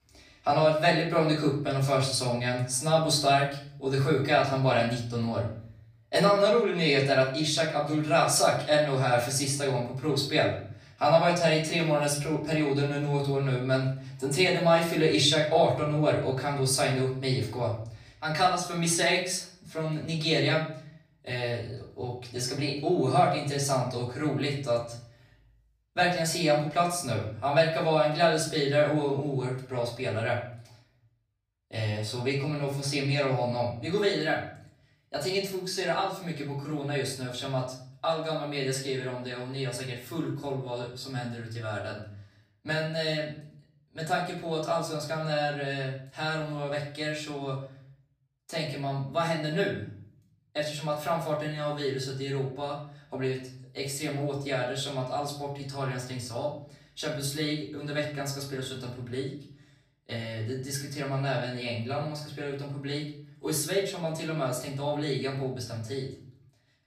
Han har varit väldigt bra under kuppen och försäsongen, snabb och stark. Och Det sjuka är att han bara är 19 år. En annan rolig nyhet är att Ishak Abdulrazak är nog här för sista gången på provspel. Han har varit här i tre månaders perioder nu något år nu men den 3 maj fyller Ishak 18 år och kan då signa upp med IFK. Han kallas för Mr X från Nigeria. Och Det ska bli oerhört intressant och roligt att verkligen se honom på plats nu. Han verkar vara en glädjespridare och en oerhört bra spelare. Eh, så vi kommer nog få se mer av honom. Vi går vidare. Jag tänker inte fokusera allt för mycket på corona just nu eftersom att all gamla media skriver om det och ni har säkert full koll på vad som händer ute i världen. Men eh, med tanke på att Allsvenskan är eh, här om några veckor så tänker man, vad händer nu? Eftersom att framfarten av viruset i Europa har blivit Extrema åtgärder som att all sport i Italien stängs av. Champions League under veckan ska spelas utan publik. Eh, det diskuterar man även i England, om man ska spela utan publik. och I Schweiz har man till och med stängt av ligan på obestämd tid.